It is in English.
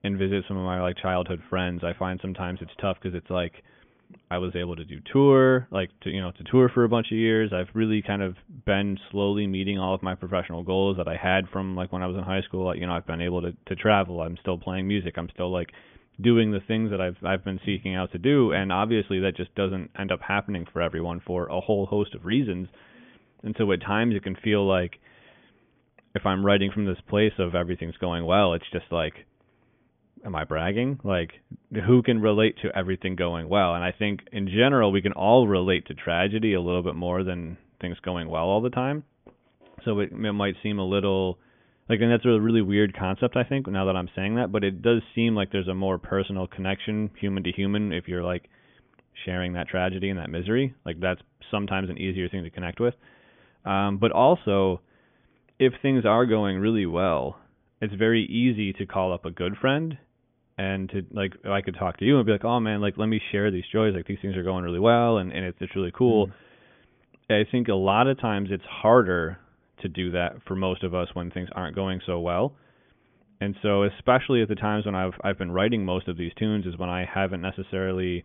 and visit some of my like childhood friends, I find sometimes it's tough because it's like. I was able to do tour like to you know to tour for a bunch of years. I've really kind of been slowly meeting all of my professional goals that I had from like when I was in high school like you know I've been able to to travel. I'm still playing music. I'm still like doing the things that I've I've been seeking out to do and obviously that just doesn't end up happening for everyone for a whole host of reasons. And so at times it can feel like if I'm writing from this place of everything's going well it's just like Am I bragging? Like, who can relate to everything going well? And I think in general, we can all relate to tragedy a little bit more than things going well all the time. So it, it might seem a little like, and that's a really weird concept, I think, now that I'm saying that. But it does seem like there's a more personal connection, human to human, if you're like sharing that tragedy and that misery. Like, that's sometimes an easier thing to connect with. Um, but also, if things are going really well, it's very easy to call up a good friend. And to like I could talk to you and be like, oh man, like let me share these joys. Like these things are going really well and, and it's it's really cool. Mm-hmm. I think a lot of times it's harder to do that for most of us when things aren't going so well. And so, especially at the times when I've I've been writing most of these tunes is when I haven't necessarily